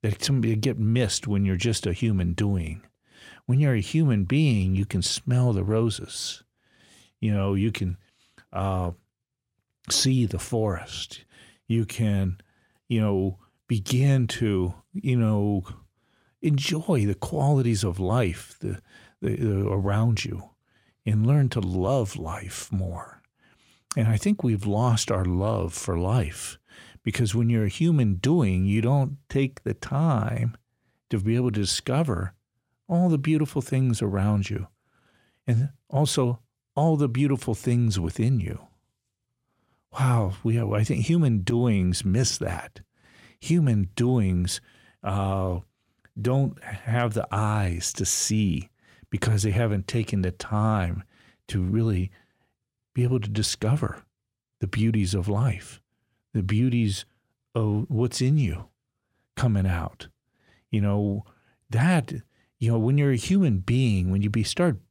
you get missed when you're just a human doing. When you're a human being, you can smell the roses. You know, you can uh, see the forest. You can, you know, begin to, you know. Enjoy the qualities of life the, the, around you, and learn to love life more. And I think we've lost our love for life because when you're a human doing, you don't take the time to be able to discover all the beautiful things around you, and also all the beautiful things within you. Wow, we have, I think human doings miss that. Human doings, uh. Don't have the eyes to see because they haven't taken the time to really be able to discover the beauties of life, the beauties of what's in you coming out. You know, that, you know, when you're a human being, when you be start